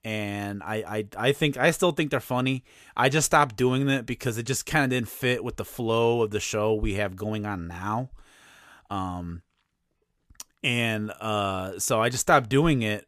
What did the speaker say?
And I, I I think I still think they're funny. I just stopped doing it because it just kind of didn't fit with the flow of the show we have going on now. Um and uh so I just stopped doing it,